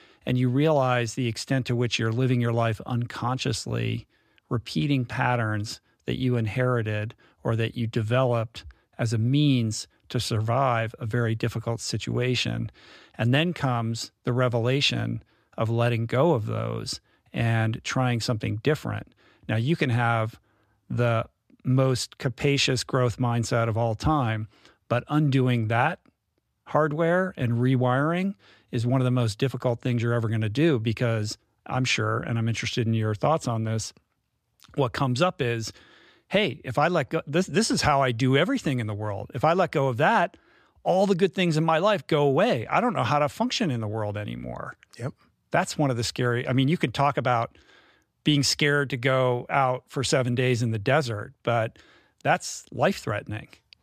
and you realize the extent to which you're living your life unconsciously, repeating patterns that you inherited or that you developed as a means to survive a very difficult situation. And then comes the revelation of letting go of those and trying something different. Now, you can have the most capacious growth mindset of all time, but undoing that hardware and rewiring is one of the most difficult things you're ever going to do because i'm sure and i'm interested in your thoughts on this what comes up is hey if i let go this, this is how i do everything in the world if i let go of that all the good things in my life go away i don't know how to function in the world anymore yep that's one of the scary i mean you can talk about being scared to go out for seven days in the desert but that's life threatening